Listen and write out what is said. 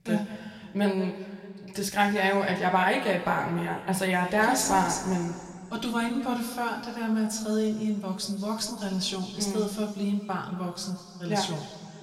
Ja. Men det skrænkelige er jo, at jeg bare ikke er et barn mere. Altså jeg er deres Præcis. barn. Men og du var inde på det før, det der med at træde ind i en voksen-voksen relation, mm. i stedet for at blive en barn-voksen relation. Ja.